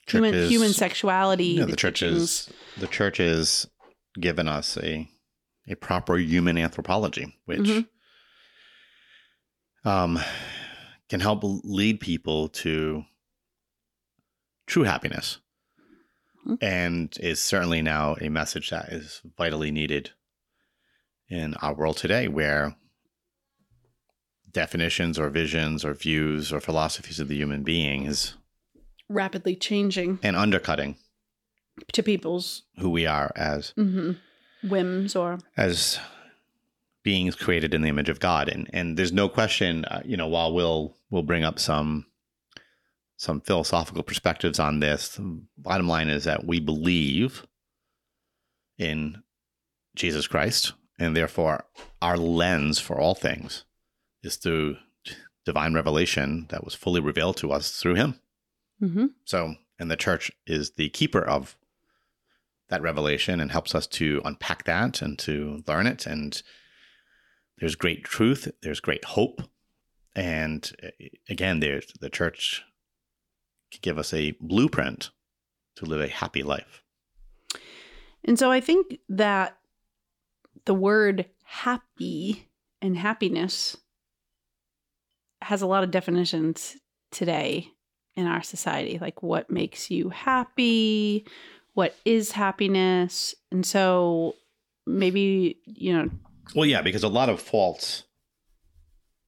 Churches, human, human sexuality you know, the church is the church has given us a a proper human anthropology which mm-hmm. um, can help lead people to true happiness mm-hmm. and is certainly now a message that is vitally needed in our world today where definitions or visions or views or philosophies of the human being is rapidly changing and undercutting to people's who we are as mm-hmm. whims or as beings created in the image of god and and there's no question uh, you know while we'll we'll bring up some some philosophical perspectives on this. The bottom line is that we believe in Jesus Christ, and therefore our lens for all things is through divine revelation that was fully revealed to us through him. Mm-hmm. So, and the church is the keeper of that revelation and helps us to unpack that and to learn it. And there's great truth, there's great hope. And again, there's the church give us a blueprint to live a happy life and so i think that the word happy and happiness has a lot of definitions today in our society like what makes you happy what is happiness and so maybe you know well yeah because a lot of faults